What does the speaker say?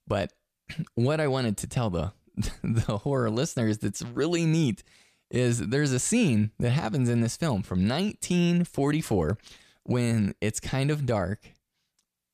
But what I wanted to tell the the horror listeners that's really neat is there's a scene that happens in this film from 1944 when it's kind of dark